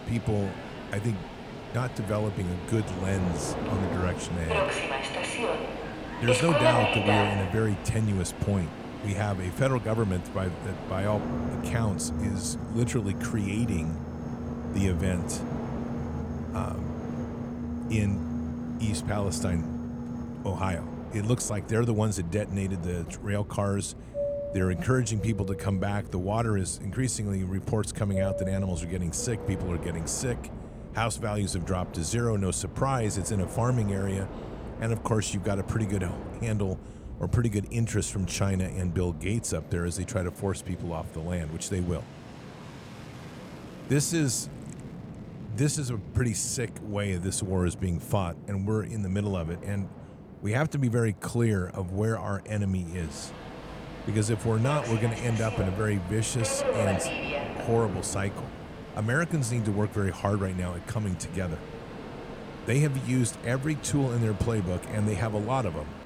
people, I think, not developing a good lens on the direction ahead. There's no doubt that we are in a very tenuous point. We have a federal government by, that, by all accounts, is literally creating the event uh, in East Palestine, Ohio. It looks like they're the ones that detonated the rail cars. They're encouraging people to come back. The water is increasingly, reports coming out that animals are getting sick. People are getting sick. House values have dropped to zero. No surprise, it's in a farming area and of course you've got a pretty good handle or pretty good interest from China and Bill Gates up there as they try to force people off the land which they will this is this is a pretty sick way this war is being fought and we're in the middle of it and we have to be very clear of where our enemy is because if we're not we're going to end up in a very vicious and horrible cycle Americans need to work very hard right now at coming together they have used every tool in their playbook, and they have a lot of them.